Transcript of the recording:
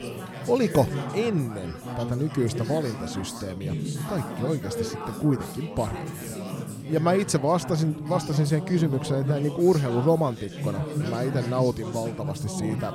oliko ennen tätä nykyistä valintasysteemiä, niin kaikki oikeasti sitten kuitenkin paremmin. Ja mä itse vastasin, vastasin siihen kysymykseen, että näin niin urheiluromantikkona, niin mä itse nautin valtavasti siitä